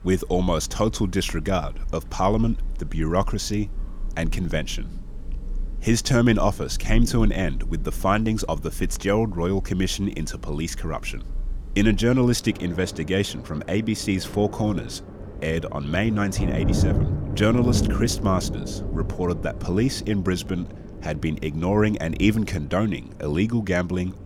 with almost total disregard of Parliament, the bureaucracy, and convention. His term in office came to an end with the findings of the Fitzgerald Royal Commission into Police Corruption. In a journalistic investigation from ABC's Four Corners, aired on May 1987, journalist Chris Masters reported that police in Brisbane had been ignoring and even condoning illegal gambling,